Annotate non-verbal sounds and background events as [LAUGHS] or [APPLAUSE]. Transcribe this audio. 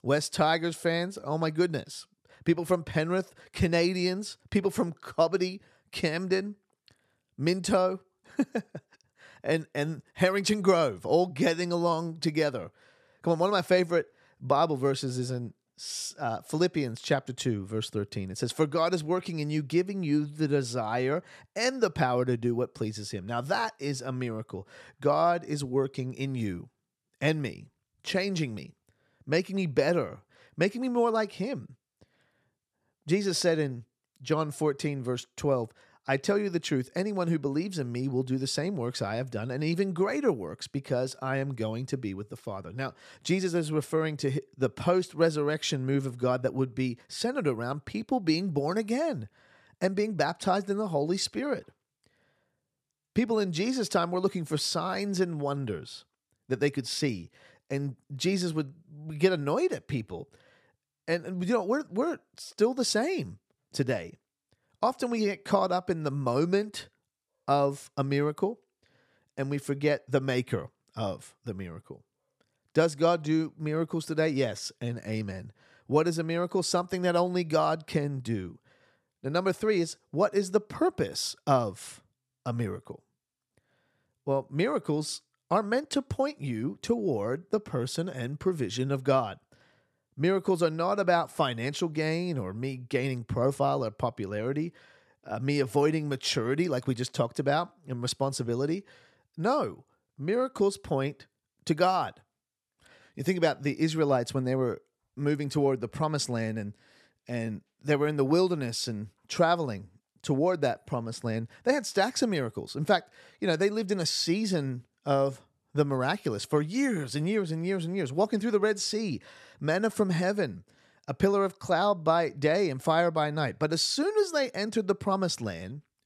West Tigers fans. Oh, my goodness. People from Penrith, Canadians, people from Cobbity, Camden. Minto [LAUGHS] and and Harrington Grove, all getting along together. Come on, one of my favorite Bible verses is in uh, Philippians chapter two, verse thirteen. It says, "For God is working in you, giving you the desire and the power to do what pleases Him." Now that is a miracle. God is working in you and me, changing me, making me better, making me more like Him. Jesus said in John fourteen, verse twelve. I tell you the truth, anyone who believes in me will do the same works I have done and even greater works because I am going to be with the Father. Now, Jesus is referring to the post-resurrection move of God that would be centered around people being born again and being baptized in the Holy Spirit. People in Jesus' time were looking for signs and wonders that they could see, and Jesus would get annoyed at people. And, and you know, we're we're still the same today often we get caught up in the moment of a miracle and we forget the maker of the miracle. does god do miracles today yes and amen what is a miracle something that only god can do the number three is what is the purpose of a miracle well miracles are meant to point you toward the person and provision of god Miracles are not about financial gain or me gaining profile or popularity, uh, me avoiding maturity like we just talked about, and responsibility. No, miracles point to God. You think about the Israelites when they were moving toward the Promised Land and and they were in the wilderness and traveling toward that Promised Land. They had stacks of miracles. In fact, you know, they lived in a season of the miraculous for years and years and years and years, walking through the Red Sea, manna from heaven, a pillar of cloud by day and fire by night. But as soon as they entered the promised land